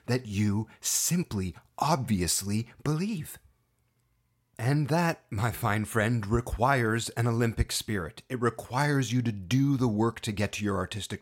that you simply, obviously believe. And that, my fine friend, requires an Olympic spirit. It requires you to do the work to get to your